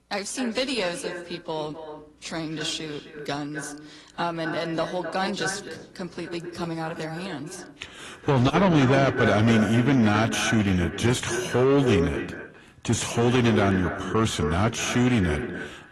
i've seen videos of people Trying to shoot guns, um, and and the whole gun just c- completely coming out of their hands. Well, not only that, but I mean, even not shooting it, just holding it, just holding it on your person, not shooting it.